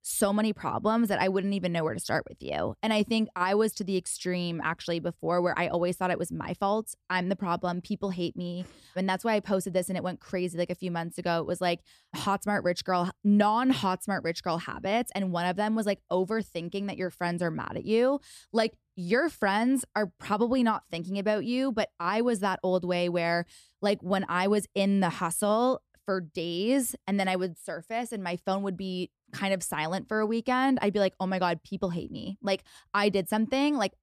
so many problems that I wouldn't even know where to start with you. And I think I was to the extreme actually before where I always thought it was my fault. I'm the problem. People hate me. And that's why I posted this and it went crazy like a few months ago. It was like hot, smart, rich girl, non hot, smart, rich girl habits. And one of them was like overthinking that your friends are mad at you. Like your friends are probably not thinking about you. But I was that old way where like when I was in the hustle, for days, and then I would surface, and my phone would be kind of silent for a weekend. I'd be like, Oh my God, people hate me. Like, I did something, like,